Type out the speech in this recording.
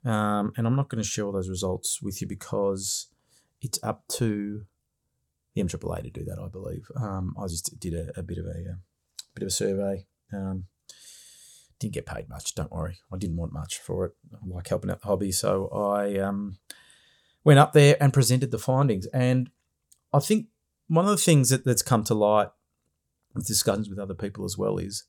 and I'm not going to share all those results with you because it's up to the MWA to do that. I believe um, I just did a, a bit of a, a bit of a survey. Um, didn't get paid much, don't worry. i didn't want much for it. i like helping out the hobby. so i um, went up there and presented the findings. and i think one of the things that, that's come to light with discussions with other people as well is